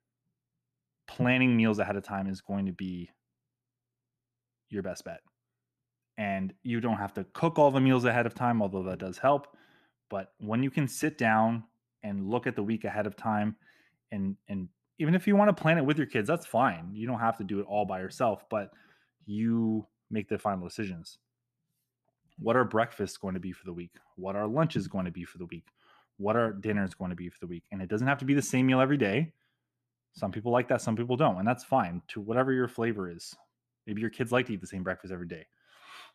planning meals ahead of time is going to be your best bet. And you don't have to cook all the meals ahead of time, although that does help. But when you can sit down and look at the week ahead of time and, and even if you want to plan it with your kids, that's fine. You don't have to do it all by yourself, but you make the final decisions. What are breakfasts going to be for the week? What are lunches going to be for the week? What are dinners going to be for the week? And it doesn't have to be the same meal every day. Some people like that, some people don't. And that's fine to whatever your flavor is. Maybe your kids like to eat the same breakfast every day.